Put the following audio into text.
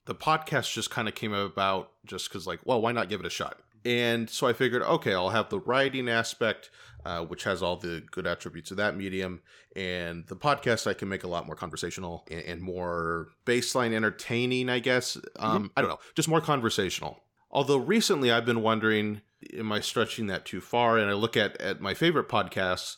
the podcast just kind of came about just because, like, well, why not give it a shot? And so I figured, okay, I'll have the writing aspect, uh, which has all the good attributes of that medium, and the podcast I can make a lot more conversational and, and more baseline entertaining. I guess um, mm-hmm. I don't know, just more conversational. Although recently I've been wondering, am I stretching that too far? And I look at at my favorite podcasts